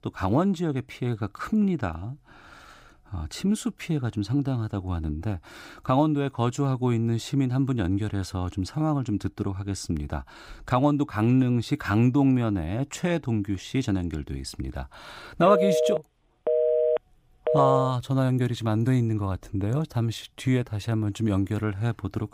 강원 지역의 피해가 큽니다. 침수 피해가 좀 상당하다고 하는데, 강원도에 거주하고 있는 시민 한분 연결해서 좀 상황을 좀 듣도록 하겠습니다. 강원도 강릉시 강동면에 최동규씨 전연결되어 있습니다. 나와 계시죠? 아, 전화 연결이 지금 안돼 있는 것 같은데요. 잠시 뒤에 다시 한번 좀 연결을 해보도록